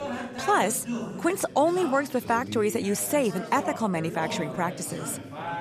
Plus, Quince only works with factories that use safe and ethical manufacturing practices